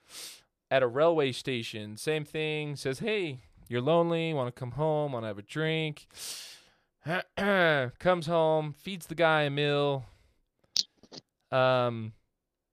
at a railway station, same thing. Says, "Hey, you're lonely. Want to come home? Want to have a drink?" Comes home, feeds the guy a meal.